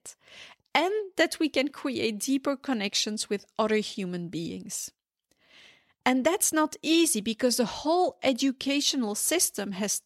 and that we can create deeper connections with other human beings. And that's not easy because the whole educational system has